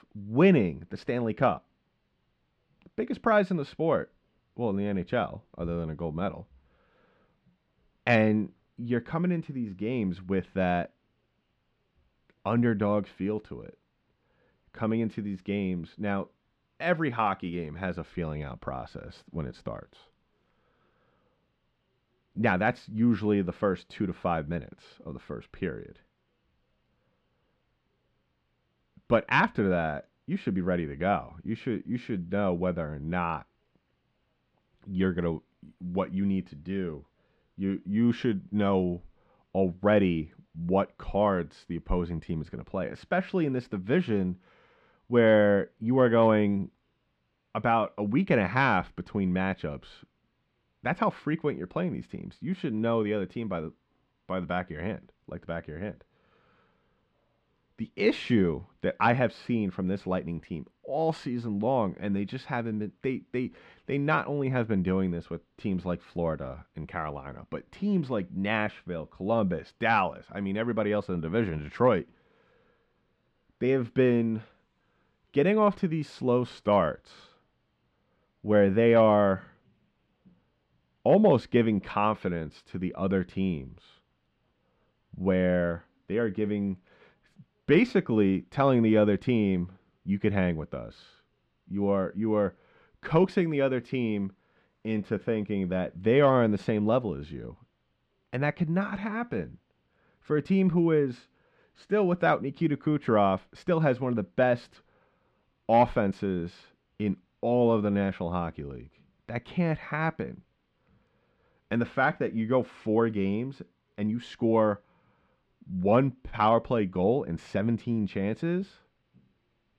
winning the Stanley Cup, the biggest prize in the sport, well, in the NHL, other than a gold medal. And you're coming into these games with that underdog feel to it coming into these games. Now, every hockey game has a feeling out process when it starts. Now, that's usually the first 2 to 5 minutes of the first period. But after that, you should be ready to go. You should you should know whether or not you're going to what you need to do. You you should know already what cards the opposing team is going to play, especially in this division, where you are going about a week and a half between matchups, that's how frequent you're playing these teams. You should know the other team by the by the back of your hand, like the back of your hand. The issue that I have seen from this lightning team all season long and they just haven't been they they they not only have been doing this with teams like Florida and Carolina, but teams like Nashville, Columbus, Dallas, I mean everybody else in the division, Detroit, they have been getting off to these slow starts where they are almost giving confidence to the other teams where they are giving basically telling the other team you could hang with us you are you are coaxing the other team into thinking that they are on the same level as you and that could not happen for a team who is still without Nikita Kucherov still has one of the best Offenses in all of the National Hockey League. That can't happen. And the fact that you go four games and you score one power play goal in 17 chances,